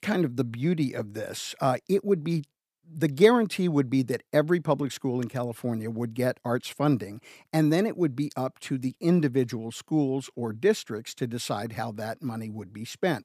kind of the beauty of this. Uh, it would be. The guarantee would be that every public school in California would get arts funding, and then it would be up to the individual schools or districts to decide how that money would be